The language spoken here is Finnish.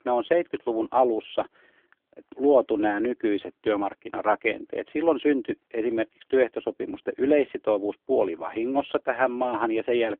me on 70-luvun alussa – luotu nämä nykyiset työmarkkinarakenteet. Silloin syntyi esimerkiksi työehtosopimusten yleissitovuus puolivahingossa tähän maahan ja sen